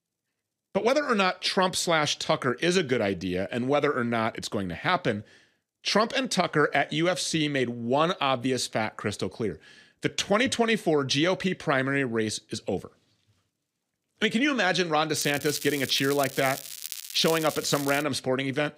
But whether or not Trump slash Tucker is a good idea and whether or not it's going to happen. Trump and Tucker at UFC made one obvious fact crystal clear. The 2024 GOP primary race is over. I mean, can you imagine Ron DeSantis getting a cheer like that? Showing up at some random sporting event?